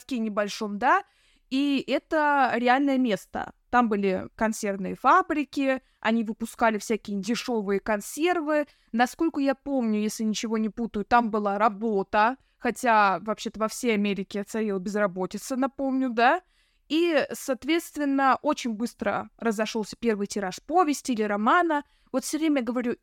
небольшом, да, и это реальное место. Там были консервные фабрики, они выпускали всякие дешевые консервы. Насколько я помню, если ничего не путаю, там была работа, хотя вообще-то во всей Америке царила безработица, напомню, да? И, соответственно, очень быстро разошелся первый тираж повести или романа. Вот все время я говорю